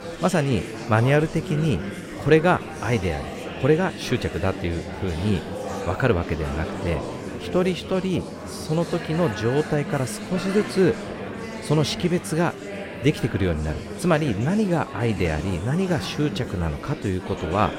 まさにマニュアル的にこれが愛でありこれが執着だというふうにわかるわけではなくて一人一人その時の状態から少しずつその識別ができてくるようになるつまり何が愛であり何が執着なのかということは